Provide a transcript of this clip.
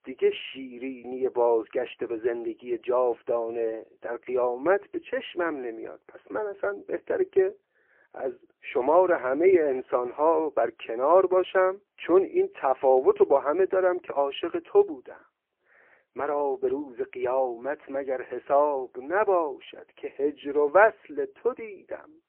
دیگه شیرینی بازگشت به زندگی جاودانه در قیامت به چشمم نمیاد پس من اصلا بهتره که از شمار همه انسان بر کنار باشم چون این تفاوت رو با همه دارم که عاشق تو بودم مرا به روز قیامت مگر حساب نباشد که هجر و وصل تو دیدم